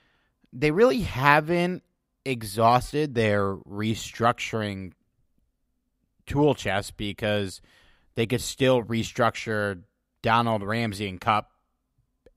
They really haven't exhausted their restructuring tool chest because they could still restructure Donald, Ramsey, and Cup